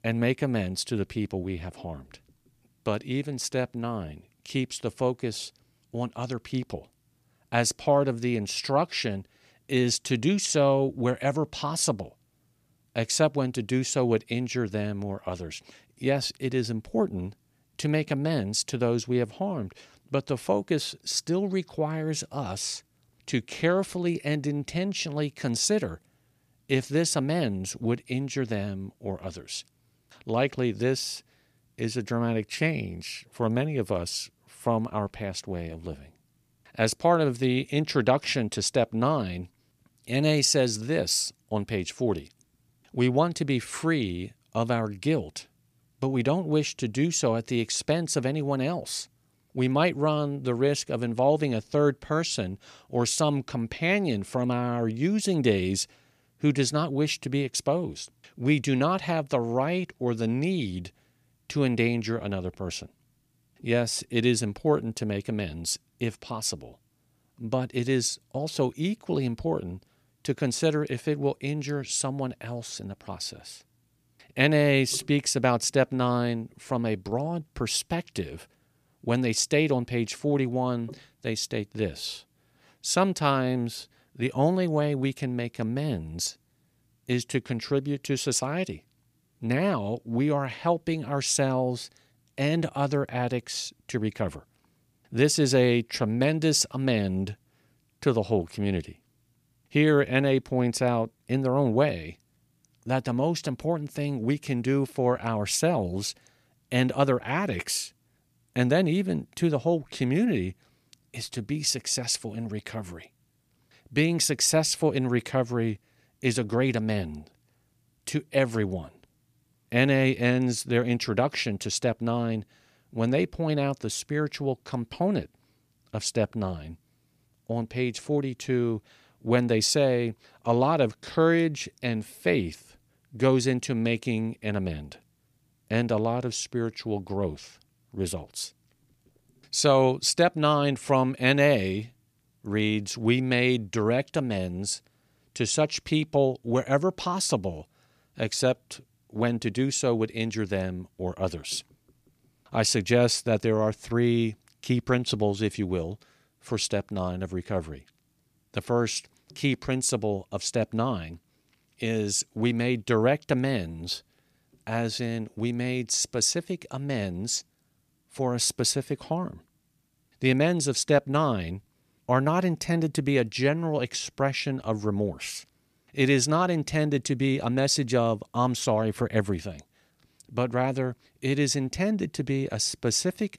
and make amends to the people we have harmed. But even step nine keeps the focus on other people. As part of the instruction is to do so wherever possible, except when to do so would injure them or others. Yes, it is important to make amends to those we have harmed, but the focus still requires us to carefully and intentionally consider if this amends would injure them or others. Likely, this is a dramatic change for many of us from our past way of living. As part of the introduction to step nine, N.A. says this on page 40 We want to be free of our guilt, but we don't wish to do so at the expense of anyone else. We might run the risk of involving a third person or some companion from our using days who does not wish to be exposed. We do not have the right or the need to endanger another person. Yes, it is important to make amends if possible but it is also equally important to consider if it will injure someone else in the process NA speaks about step 9 from a broad perspective when they state on page 41 they state this sometimes the only way we can make amends is to contribute to society now we are helping ourselves and other addicts to recover this is a tremendous amend to the whole community. Here, NA points out in their own way that the most important thing we can do for ourselves and other addicts, and then even to the whole community, is to be successful in recovery. Being successful in recovery is a great amend to everyone. NA ends their introduction to step nine. When they point out the spiritual component of step nine on page 42, when they say, a lot of courage and faith goes into making an amend, and a lot of spiritual growth results. So, step nine from NA reads, We made direct amends to such people wherever possible, except when to do so would injure them or others. I suggest that there are three key principles, if you will, for step nine of recovery. The first key principle of step nine is we made direct amends, as in we made specific amends for a specific harm. The amends of step nine are not intended to be a general expression of remorse, it is not intended to be a message of, I'm sorry for everything. But rather, it is intended to be a specific